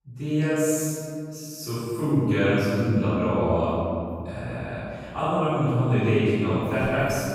dels så funkar den så himla bra. Alla andra gånger så handlar det ju det aging om flashbacks,